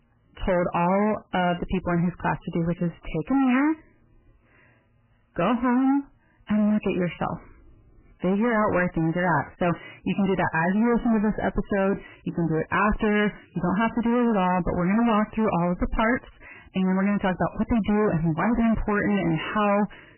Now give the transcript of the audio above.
Told all of the people in his class to do, which is take a mirror, go home, and look at yourself. Figure out where things are at. So, you can do that as you listen to this episode. You can do it after. You don't have to do it at all, but we're gonna walk through all of the parts and we're gonna talk about what they do and why they're important and how